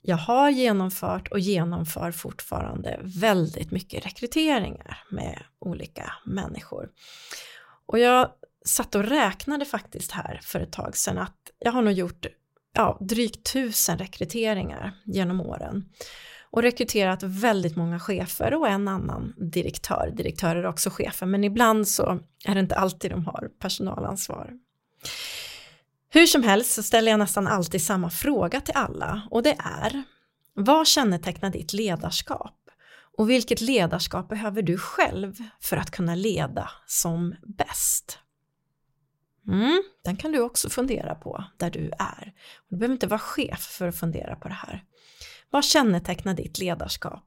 jag har genomfört och genomför fortfarande väldigt mycket rekryteringar med olika människor. Och jag satt och räknade faktiskt här företag, ett tag sedan att jag har nog gjort ja, drygt tusen rekryteringar genom åren och rekryterat väldigt många chefer och en annan direktör. Direktörer är också chefer men ibland så är det inte alltid de har personalansvar. Hur som helst så ställer jag nästan alltid samma fråga till alla och det är vad kännetecknar ditt ledarskap och vilket ledarskap behöver du själv för att kunna leda som bäst? Mm, den kan du också fundera på där du är. Du behöver inte vara chef för att fundera på det här. Vad kännetecknar ditt